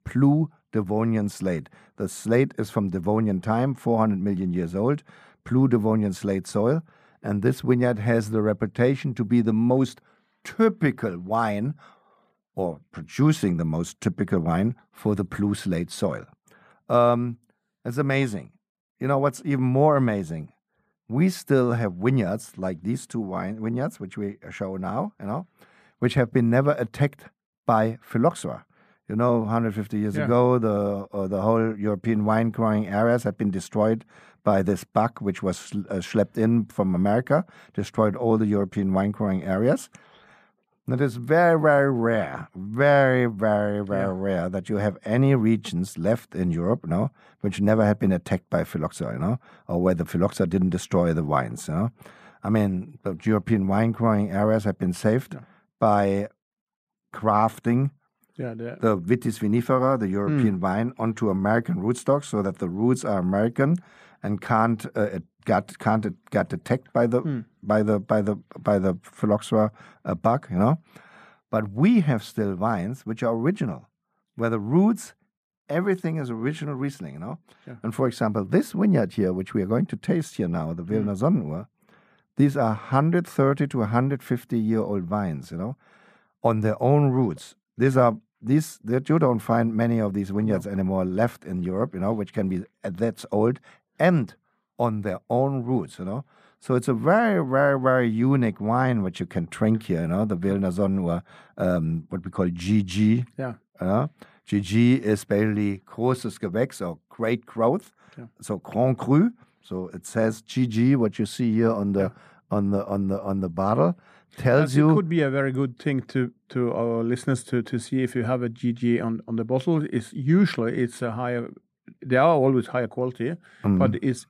blue Devonian slate. The slate is from Devonian time, 400 million years old, blue Devonian slate soil. And this vineyard has the reputation to be the most typical wine, or producing the most typical wine for the blue slate soil. Um, it's amazing. You know what's even more amazing? We still have vineyards like these two wine, vineyards, which we show now, you know which have been never attacked by phylloxera you know 150 years yeah. ago the uh, the whole european wine growing areas had been destroyed by this buck, which was uh, slept in from america destroyed all the european wine growing areas that is very very rare very very very yeah. rare that you have any regions left in europe know which never had been attacked by phylloxera you know or where the phylloxera didn't destroy the wines you know? I mean the european wine growing areas have been saved yeah. By crafting yeah, yeah. the Vitis vinifera, the European vine, mm. onto American rootstocks, so that the roots are American and can't uh, it got can't detected by the mm. by the by the by the phylloxera uh, bug, you know. But we have still vines which are original, where the roots, everything is original Riesling, you know. Yeah. And for example, this vineyard here, which we are going to taste here now, the mm. Vilna Sonnenuhr, these are 130 to 150 year old vines, you know, on their own roots. These are these that you don't find many of these vineyards no. anymore left in Europe, you know, which can be uh, that old and on their own roots, you know. So it's a very, very, very unique wine which you can drink here. You know, the or um what we call GG. Yeah. You know? GG is basically grosses Gewächs so or great growth, yeah. so Grand Cru. So it says GG. What you see here on the on the on the on the bottle tells it you. It could be a very good thing to to our listeners to to see if you have a GG on on the bottle. Is usually it's a higher. There are always higher quality, mm-hmm. but it's